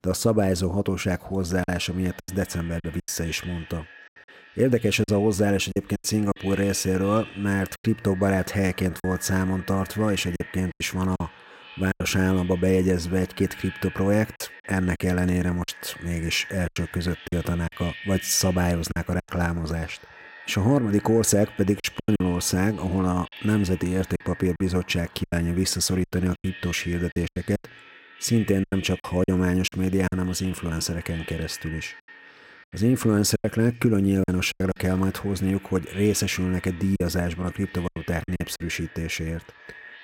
de a szabályozó hatóság hozzáállása miatt ez decemberben vissza is mondta. Érdekes ez a hozzáállás egyébként Szingapúr részéről, mert kriptobarát helyként volt számon tartva, és egyébként is van a város államba bejegyezve egy-két kriptoprojekt, ennek ellenére most mégis első között tiltanák a, vagy szabályoznák a reklámozást. És a harmadik ország pedig Spanyolország, ahol a Nemzeti Értékpapír Bizottság kívánja visszaszorítani a kriptos hirdetéseket, szintén nem csak hagyományos médián, hanem az influencereken keresztül is. Az influencereknek külön nyilvánosságra kell majd hozniuk, hogy részesülnek-e díjazásban a kriptovaluták népszerűsítéséért.